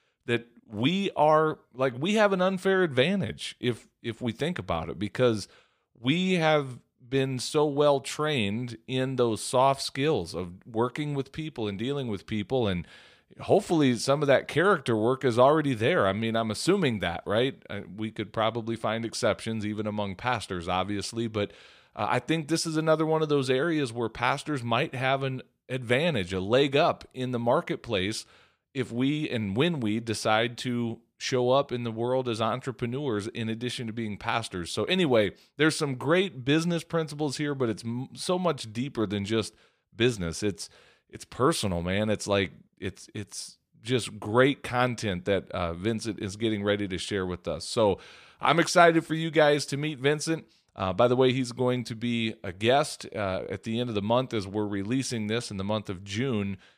that we are like we have an unfair advantage if if we think about it because we have been so well trained in those soft skills of working with people and dealing with people and hopefully some of that character work is already there i mean i'm assuming that right we could probably find exceptions even among pastors obviously but uh, i think this is another one of those areas where pastors might have an advantage a leg up in the marketplace if we and when we decide to show up in the world as entrepreneurs in addition to being pastors so anyway there's some great business principles here but it's m- so much deeper than just business it's it's personal man it's like it's it's just great content that uh, vincent is getting ready to share with us so i'm excited for you guys to meet vincent uh, by the way he's going to be a guest uh, at the end of the month as we're releasing this in the month of june